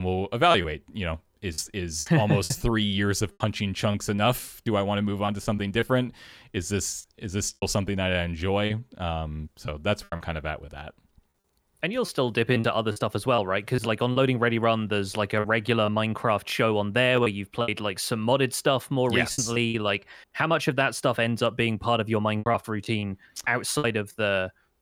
we'll evaluate you know is is almost three years of punching chunks enough do i want to move on to something different is this is this still something that i enjoy um, so that's where i'm kind of at with that and you'll still dip into other stuff as well right because like on loading ready run there's like a regular minecraft show on there where you've played like some modded stuff more yes. recently like how much of that stuff ends up being part of your minecraft routine outside of the